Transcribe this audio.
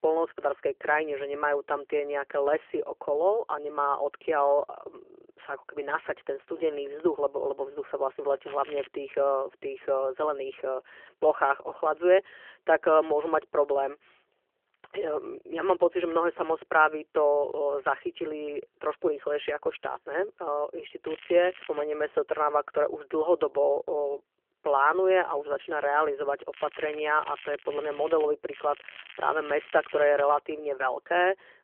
polnohospodárskej krajine, že nemajú tam tie nejaké lesy okolo a nemá odkiaľ sa ako keby nasať ten studený mm-hmm. vzduch, lebo, lebo vzduch sa vlastne v lete hlavne v tých, v tých zelených plochách ochladzuje, tak môžu mať problém. Ja mám pocit, že mnohé samozprávy to zachytili trošku rýchlejšie ako štátne inštitúcie. Spomeniem mesto Trnava, ktoré už dlhodobo plánuje a už začína realizovať opatrenia a to je podľa mňa modelový príklad práve mesta, ktoré je relatívne veľké